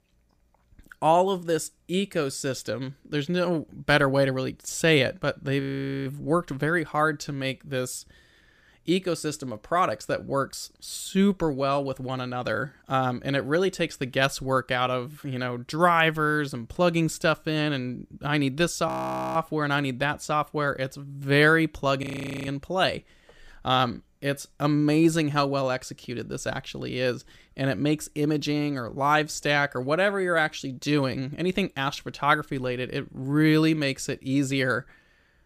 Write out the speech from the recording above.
all of this ecosystem there's no better way to really say it but they've worked very hard to make this ecosystem of products that works super well with one another um, and it really takes the guesswork out of you know drivers and plugging stuff in and i need this software and i need that software it's very plug and play um, it's amazing how well executed this actually is. And it makes imaging or live stack or whatever you're actually doing, anything astrophotography related, it really makes it easier